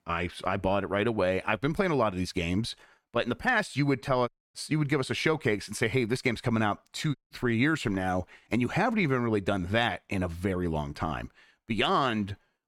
I, I bought it right away. I've been playing a lot of these games, but in the past, you would tell us, you would give us a showcase and say, hey, this game's coming out two, three years from now, and you haven't even really done that in a very long time. Beyond